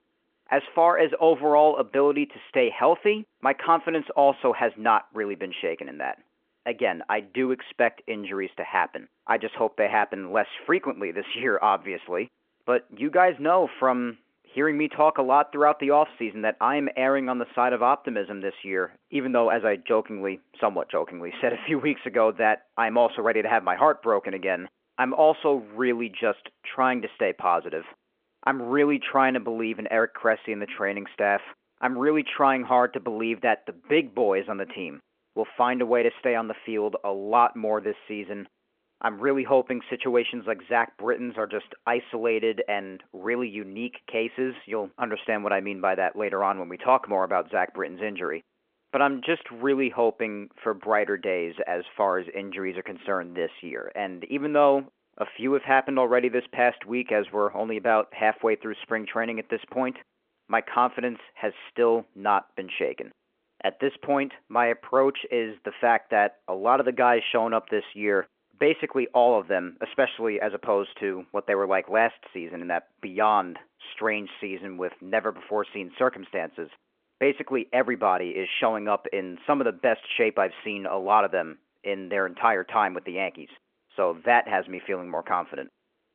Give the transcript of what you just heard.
As far as overall ability to stay healthy, my confidence also has not really been shaken in that. Again, I do expect injuries to happen. I just hope they happen less frequently this year, obviously. But you guys know from hearing me talk a lot throughout the offseason that I am erring on the side of optimism this year, even though, as I jokingly, somewhat jokingly, said a few weeks ago, that I'm also ready to have my heart broken again. I'm also really just trying to stay positive. I'm really trying to believe in Eric Cressy and the training staff. I'm really trying hard to believe that the big boys on the team we'll find a way to stay on the field a lot more this season. I'm really hoping situations like Zach Britton's are just isolated and really unique cases. You'll understand what I mean by that later on when we talk more about Zach Britton's injury. But I'm just really hoping for brighter days as far as injuries are concerned this year. And even though a few have happened already this past week as we're only about halfway through spring training at this point, my confidence has still not been shaken. At this point, my approach is the fact that a lot of the guys showing up this year, basically all of them, especially as opposed to what they were like last season in that beyond strange season with never before seen circumstances, basically everybody is showing up in some of the best shape I've seen a lot of them in their entire time with the Yankees. So that has me feeling more confident.